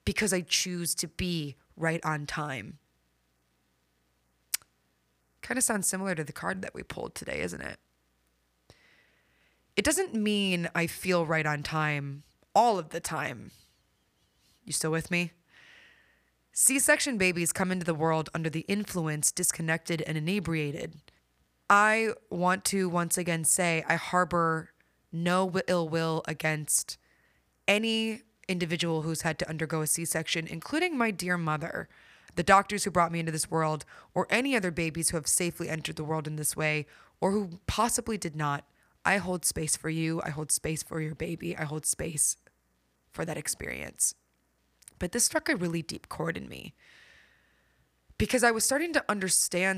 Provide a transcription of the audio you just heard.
because I choose to be. Right on time. Kind of sounds similar to the card that we pulled today, isn't it? It doesn't mean I feel right on time all of the time. You still with me? C section babies come into the world under the influence, disconnected, and inebriated. I want to once again say I harbor no ill will against any. Individual who's had to undergo a C section, including my dear mother, the doctors who brought me into this world, or any other babies who have safely entered the world in this way or who possibly did not. I hold space for you. I hold space for your baby. I hold space for that experience. But this struck a really deep chord in me because I was starting to